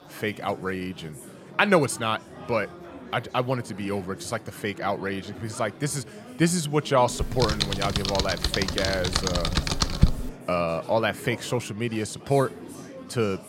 fake outrage. And I know it's not, but I, I want it to be over just like the fake outrage. It's like this is this is what y'all supporting when y'all give all that fake as uh, uh, all that fake social media support to